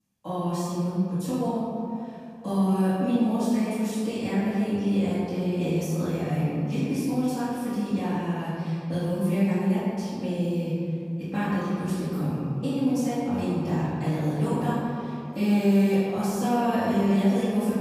og Simon på to år. Og min mors status, det er vel egentlig, at øh, ja, jeg sidder her en lille smule træt, fordi jeg har været vågen flere gange i nat med et barn, der lige pludselig kom ind i min seng, og en, der allerede lå der. Øh, og så, øh, jeg ved ikke, hvorfor